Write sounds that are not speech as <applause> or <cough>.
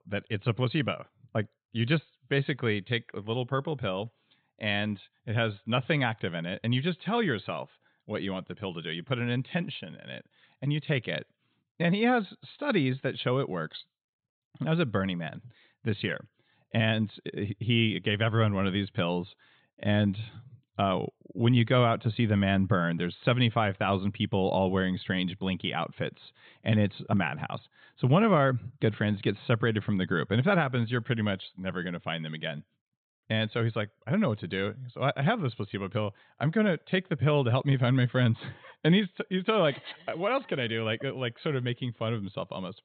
that it's a placebo you just basically take a little purple pill, and it has nothing active in it. And you just tell yourself what you want the pill to do. You put an intention in it, and you take it. And he has studies that show it works. I was a Burning Man this year, and he gave everyone one of these pills, and uh When you go out to see the man burn, there's seventy five thousand people all wearing strange blinky outfits, and it's a madhouse. So one of our good friends gets separated from the group, and if that happens, you're pretty much never going to find them again. And so he's like, I don't know what to do. So I have this placebo pill. I'm going to take the pill to help me find my friends. <laughs> and he's t- he's totally like, What else can I do? Like like sort of making fun of himself almost.